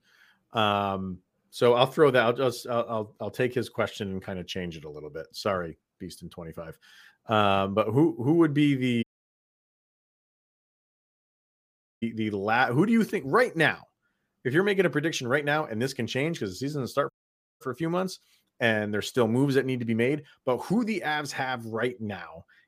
Um, so I'll throw that. I'll just I'll, I'll, I'll take his question and kind of change it a little bit. Sorry, Beast in twenty um, five. But who who would be the the last? Who do you think right now? if you're making a prediction right now and this can change because the season start for a few months and there's still moves that need to be made but who the avs have right now